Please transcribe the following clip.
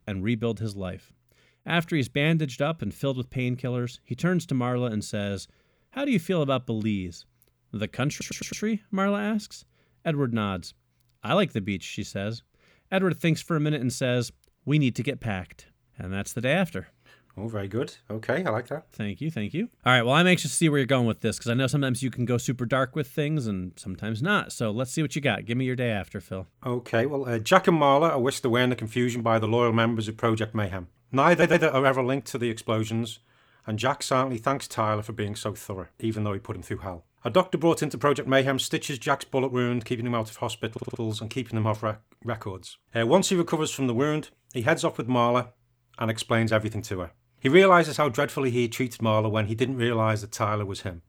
and rebuild his life. After he's bandaged up and filled with painkillers, he turns to Marla and says, How do you feel about Belize? The country? Marla asks. Edward nods. I like the beach, she says. Edward thinks for a minute and says, We need to get packed. And that's the day after. Oh, very good. Okay, I like that. Thank you, thank you. All right, well, I'm anxious to see where you're going with this because I know sometimes you can go super dark with things and sometimes not. So let's see what you got. Give me your day after, Phil. Okay, well, uh, Jack and Marla are whisked away in the confusion by the loyal members of Project Mayhem. Neither are ever linked to the explosions, and Jack silently thanks Tyler for being so thorough, even though he put him through hell. A doctor brought into Project Mayhem stitches Jack's bullet wound, keeping him out of hospitals and keeping him off rec- records. Uh, once he recovers from the wound, he heads off with Marla and explains everything to her. He realizes how dreadfully he had treated Marla when he didn't realize that Tyler was him.